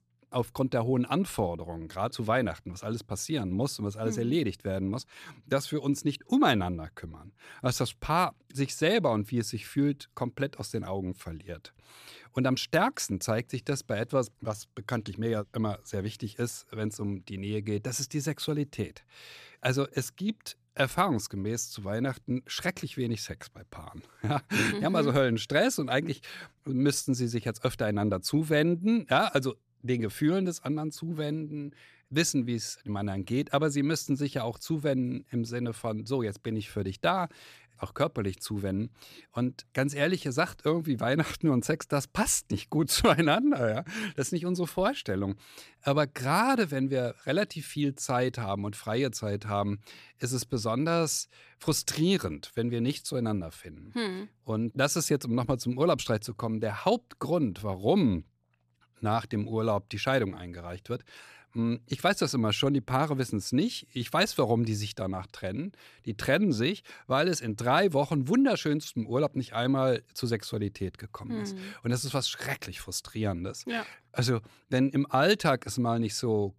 aufgrund der hohen Anforderungen, gerade zu Weihnachten, was alles passieren muss und was alles hm. erledigt werden muss, dass wir uns nicht umeinander kümmern. Dass das Paar sich selber und wie es sich fühlt komplett aus den Augen verliert. Und am stärksten zeigt sich das bei etwas, was bekanntlich mir ja immer sehr wichtig ist, wenn es um die Nähe geht, das ist die Sexualität. Also es gibt erfahrungsgemäß zu Weihnachten schrecklich wenig Sex bei Paaren. Wir ja? mhm. haben also Höllenstress und eigentlich müssten sie sich jetzt öfter einander zuwenden, ja? also den Gefühlen des anderen zuwenden, wissen, wie es dem anderen geht, aber sie müssten sich ja auch zuwenden im Sinne von, so, jetzt bin ich für dich da, auch körperlich zuwenden. Und ganz ehrlich gesagt, irgendwie Weihnachten und Sex, das passt nicht gut zueinander, ja. Das ist nicht unsere Vorstellung. Aber gerade wenn wir relativ viel Zeit haben und freie Zeit haben, ist es besonders frustrierend, wenn wir nicht zueinander finden. Hm. Und das ist jetzt, um nochmal zum Urlaubstreit zu kommen, der Hauptgrund, warum nach dem Urlaub die Scheidung eingereicht wird. Ich weiß das immer schon, die Paare wissen es nicht. Ich weiß, warum die sich danach trennen. Die trennen sich, weil es in drei Wochen wunderschönstem Urlaub nicht einmal zu Sexualität gekommen mhm. ist. Und das ist was schrecklich Frustrierendes. Ja. Also wenn im Alltag es mal nicht so